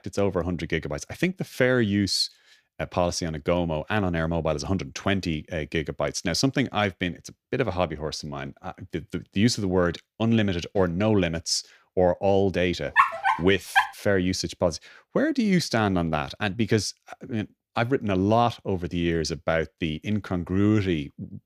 it's over 100 gigabytes. I think the fair use. A policy on A Gomo and on Air Mobile is 120 uh, gigabytes. Now, something I've been—it's a bit of a hobby horse of mine—the uh, the, the use of the word "unlimited" or "no limits" or "all data" with fair usage policy. Where do you stand on that? And because I mean, I've written a lot over the years about the incongruity